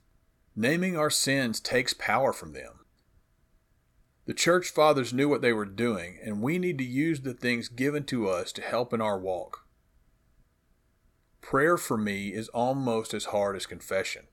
Naming our sins takes power from them. The church fathers knew what they were doing, and we need to use the things given to us to help in our walk. Prayer for me is almost as hard as confession.